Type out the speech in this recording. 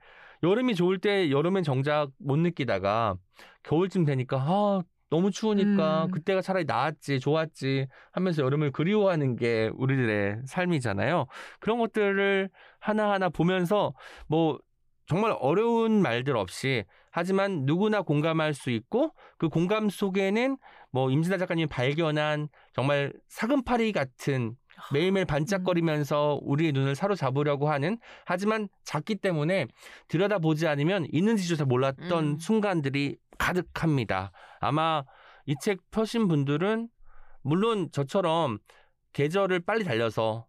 여름이 좋을 때 여름엔 정작 못 느끼다가 겨울쯤 되니까, 아, 너무 추우니까 음. 그때가 차라리 나았지, 좋았지 하면서 여름을 그리워하는 게 우리들의 삶이잖아요. 그런 것들을 하나하나 보면서 뭐 정말 어려운 말들 없이 하지만 누구나 공감할 수 있고 그 공감 속에는 뭐 임진아 작가님이 발견한 정말 사금파리 같은 매일매일 반짝거리면서 음. 우리의 눈을 사로잡으려고 하는, 하지만 작기 때문에 들여다보지 않으면 있는지조차 몰랐던 음. 순간들이 가득합니다. 아마 이책 펴신 분들은, 물론 저처럼 계절을 빨리 달려서,